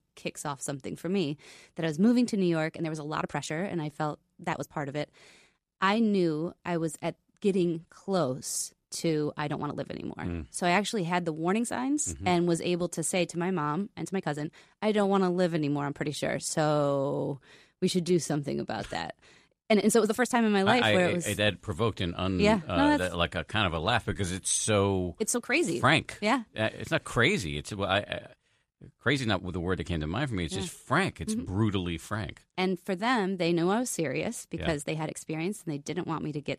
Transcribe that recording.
kicks off something for me that I was moving to New York and there was a lot of pressure and I felt that was part of it I knew I was at getting close to I don't want to live anymore mm. so I actually had the warning signs mm-hmm. and was able to say to my mom and to my cousin I don't want to live anymore I'm pretty sure so we should do something about that. And and so it was the first time in my life I, where I, it was. It had provoked un, yeah. no, uh, that provoked an un, like a kind of a laugh because it's so. It's so crazy. Frank. Yeah. Uh, it's not crazy. It's uh, I, I, crazy, not the word that came to mind for me. It's yeah. just frank. It's mm-hmm. brutally frank. And for them, they knew I was serious because yeah. they had experience and they didn't want me to